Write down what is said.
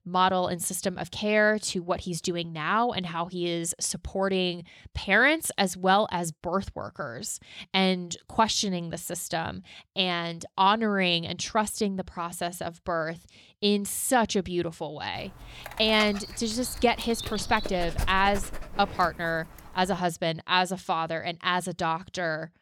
model and system of care to what he's doing now and how he is supporting parents as well as birth workers and questioning the system and honoring and trusting the process of birth in such a beautiful way. And to just get his perspective as a partner, as a husband, as a father, and as a doctor.